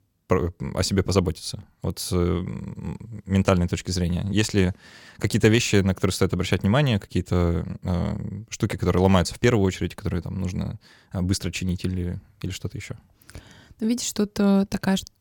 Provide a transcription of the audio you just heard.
о себе позаботиться вот с ментальной точки зрения. Есть ли какие-то вещи, на которые стоит обращать внимание, какие-то э, штуки, которые ломаются в первую очередь, которые там, нужно быстро чинить или, или что-то еще? Видишь, что-то такая.